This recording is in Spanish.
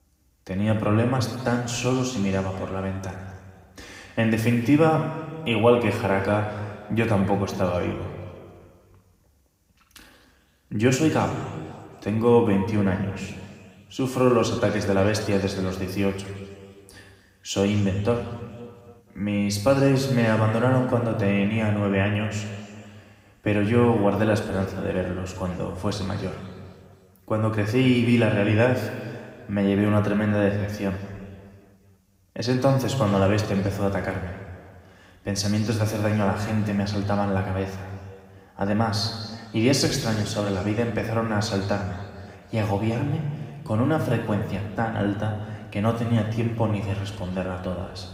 tenía problemas tan solo si miraba por la ventana. En definitiva, igual que Jaraca, yo tampoco estaba vivo. Yo soy Kao, tengo 21 años. Sufro los ataques de la bestia desde los 18. Soy inventor. Mis padres me abandonaron cuando tenía nueve años, pero yo guardé la esperanza de verlos cuando fuese mayor. Cuando crecí y vi la realidad, me llevé una tremenda decepción. Es entonces cuando la bestia empezó a atacarme. Pensamientos de hacer daño a la gente me asaltaban la cabeza. Además, ideas extrañas sobre la vida empezaron a asaltarme y agobiarme con una frecuencia tan alta que no tenía tiempo ni de responder a todas.